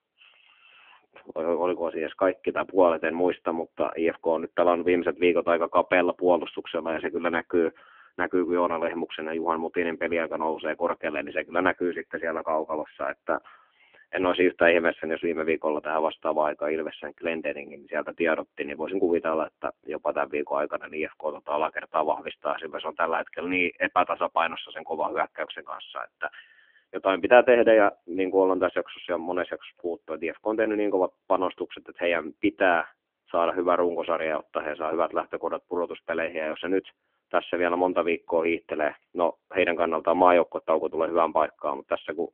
oliko se edes kaikki tai puolet, en muista, mutta IFK on nyt pelannut viimeiset viikot aika kapella puolustuksella ja se kyllä näkyy, näkyy kun Joona Lehmuksen ja Juhan Mutinen peli nousee korkealle, niin se kyllä näkyy sitten siellä kaukalossa, että en olisi yhtä ihmeessä, niin jos viime viikolla tähän vastaava aika Ilves sen niin sieltä tiedotti, niin voisin kuvitella, että jopa tämän viikon aikana IFK tota alla vahvistaa, sillä se on tällä hetkellä niin epätasapainossa sen kova hyökkäyksen kanssa, että jotain pitää tehdä, ja niin kuin ollaan tässä jaksossa ja monessa jaksossa puhuttu, että IFK on tehnyt niin kovat panostukset, että heidän pitää saada hyvä runkosarja, ja ottaa he saa hyvät lähtökohdat pudotuspeleihin, ja jos se nyt tässä vielä monta viikkoa hiittelee, no heidän kannaltaan maajoukko, tauko tulee hyvään paikkaan, mutta tässä kun